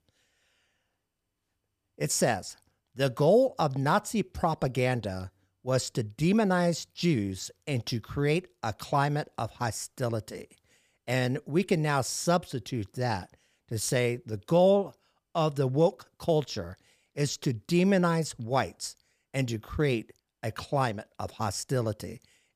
It says, "The goal of Nazi propaganda was to demonize Jews and to create a climate of hostility," and we can now substitute that to say, "The goal of the woke culture is to demonize whites." And to create a climate of hostility.